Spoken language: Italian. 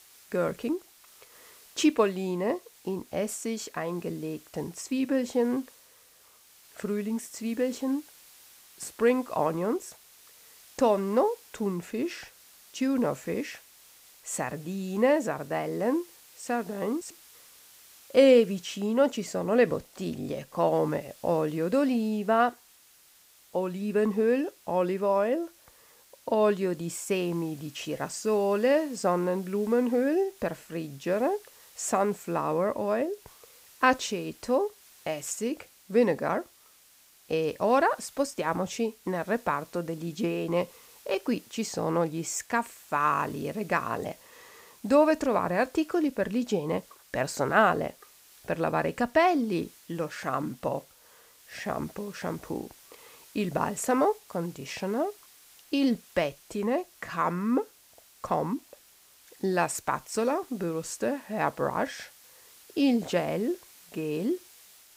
gurking, cipolline, in essi eingelegten zwiebelchen, Frühlingszwiebelchen, spring onions. Tonno, tuna fish, tuna fish, sardine, sardellen, sardines. E vicino ci sono le bottiglie come olio d'oliva, olivenöl, olive oil, olio di semi di girasole, sunblumenöl per friggere, sunflower oil, aceto, essic, vinegar. E ora spostiamoci nel reparto dell'igiene e qui ci sono gli scaffali regale dove trovare articoli per l'igiene personale, per lavare i capelli lo shampoo, shampoo, shampoo, il balsamo, conditioner, il pettine, cam, comp, la spazzola, brewster, il gel, gel,